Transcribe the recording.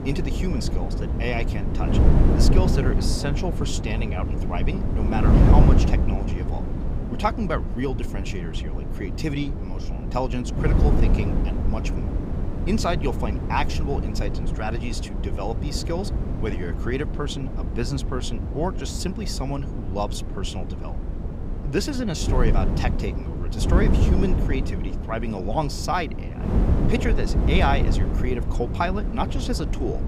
into the human skills that AI can't touch, the skills that are essential for standing out and thriving, no matter how much technology evolved. We're talking about real differentiators here like creativity, emotional intelligence, critical thinking, and much more. Inside, you'll find actionable insights and strategies to develop these skills, whether you're a creative person, a business person, or just simply someone who loves personal development. This isn't a story about tech taking over. It's a story of human creativity thriving alongside AI. Picture this AI as your creative co pilot, not just as a tool,